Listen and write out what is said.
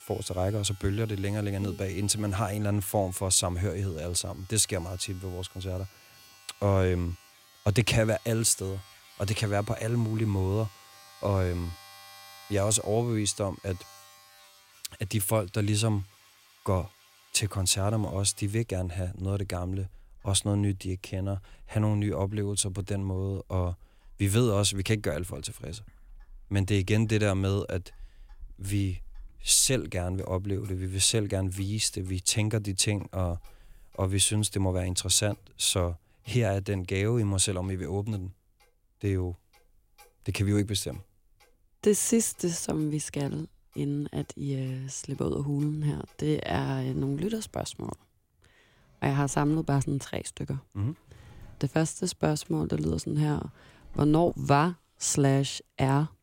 forreste rækker, og så bølger det længere og længere ned bag, indtil man har en eller anden form for samhørighed alle sammen. Det sker meget tit ved vores koncerter. Og, øhm, og, det kan være alle steder, og det kan være på alle mulige måder. Og øhm, jeg er også overbevist om, at, at de folk, der ligesom går til koncerter med os, de vil gerne have noget af det gamle, også noget nyt, de ikke kender, have nogle nye oplevelser på den måde, og vi ved også, at vi kan ikke gøre alle folk tilfredse. Men det er igen det der med, at vi selv gerne vil opleve det. Vi vil selv gerne vise det. Vi tænker de ting, og, og vi synes, det må være interessant. Så her er den gave i mig, selvom vi vil åbne den. Det, er jo, det kan vi jo ikke bestemme. Det sidste, som vi skal, inden at I uh, slipper ud af hulen her, det er nogle lytterspørgsmål. Og jeg har samlet bare sådan tre stykker. Mm-hmm. Det første spørgsmål, der lyder sådan her, Hvornår var slash er